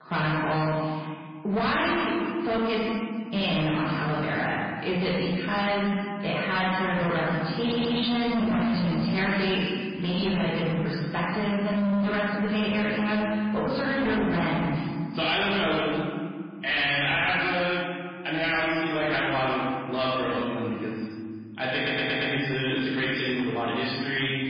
Chronicle. Why focus in on Calavera? Is it because it had sort of a reputation you wanted to interrogate? Maybe you had a different perspective than the rest of the Bay Area. What was sort of your lens? So I live in Oakland. And I have a, I mean, I obviously like have a lot of love for Oakland because I think it's a, it's a great city with a lot of history.